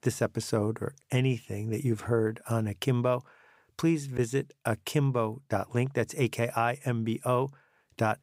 this episode or anything that you've heard on Akimbo, please visit akimbo.link. That's A K I M B O dot